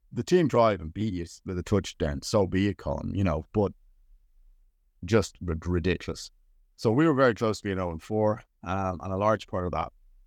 the team drive and beat you with a touchdown, so be it, Colin, you know, but just ridiculous. So we were very close to being 0-4. Um, and a large part of that,